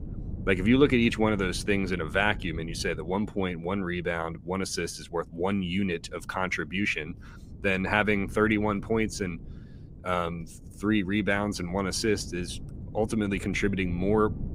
Like if you look at each one of those things in a vacuum and you say that one point, one rebound, one assist is worth one unit of contribution. Then having 31 points and um, three rebounds and one assist is ultimately contributing more